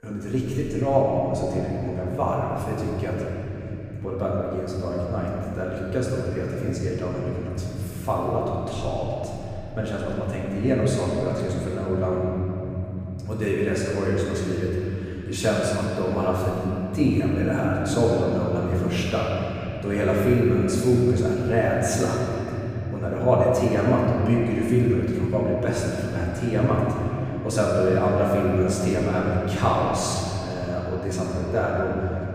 hunnit riktigt dra manuset tillräckligt många varv, för det tycker jag att både Batman Begins och Dark Knight, där lyckas de med det, att det finns grejer, där de hade kunnat falla totalt. Men det känns som att de har tänkt igenom saker, att Christopher Nolan och David S. Goyer som har skrivit, det känns som att de har haft en idé med det här, som då Nolan i första, då är hela filmens fokus är rädsla. Och när du har det temat då bygger du filmen utifrån vad blir bäst utifrån det här temat. Och sen då är andra filmens tema är väl kaos. Eh, och det är samma sak där, då,